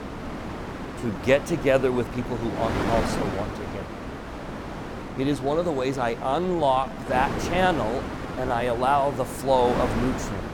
to get together with people who also want to hear him. It is one of the ways I unlock that channel and I allow the flow of